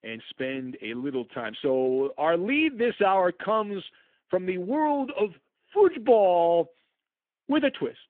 and spend a little time. So, our lead this hour comes from the world of football with a twist,